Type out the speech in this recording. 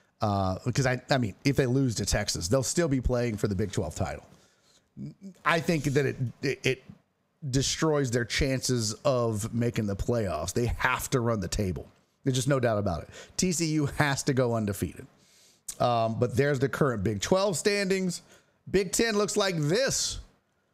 uh, because I, I mean, if they lose to Texas, they'll still be playing for the big 12 title. I think that it, it it destroys their chances of making the playoffs. They have to run the table. There's just no doubt about it. TCU has to go undefeated. Um, but there's the current big 12 standings. Big Ten looks like this.